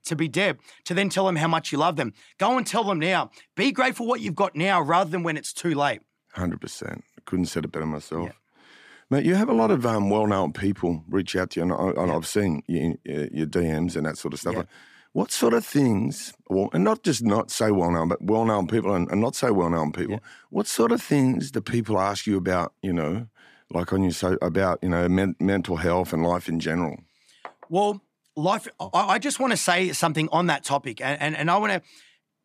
to be deb, to then tell them how much you love them. go and tell them now. be grateful for what you've got now, rather than when it's too late. 100%. couldn't have said it better myself. Yeah. mate, you have a lot of um, well-known people reach out to you, and, I, and yeah. i've seen your, your dms and that sort of stuff. Yeah. Like, what sort of things? Well, and not just not say well-known, but well-known people, and, and not say well-known people. Yeah. what sort of things do people ask you about, you know, like on your so about, you know, men, mental health and yeah. life in general? Well, life. I just want to say something on that topic, and, and and I want